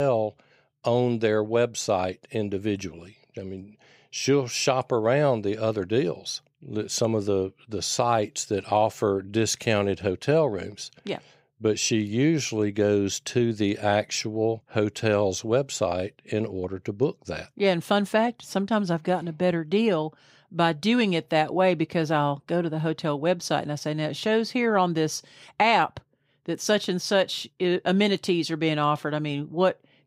on their website individually i mean she'll shop around the other deals some of the the sites that offer discounted hotel rooms yeah but she usually goes to the actual hotel's website in order to book that. Yeah, and fun fact, sometimes I've gotten a better deal by doing it that way because I'll go to the hotel website and I say, "Now it shows here on this app that such and such amenities are being offered." I mean, what